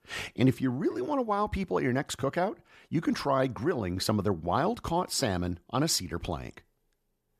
And if you really want to wow people at your next cookout, you can try grilling some of their wild-caught salmon on a cedar plank.